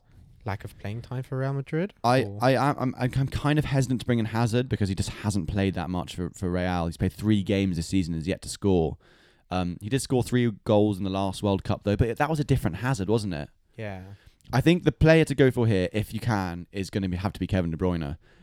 lack of playing time for Real Madrid. Or? I I I am I'm kind of hesitant to bring in Hazard because he just hasn't played that much for, for Real. He's played 3 games this season and has yet to score. Um, he did score 3 goals in the last World Cup though, but that was a different Hazard, wasn't it? Yeah. I think the player to go for here if you can is going to be, have to be Kevin De Bruyne.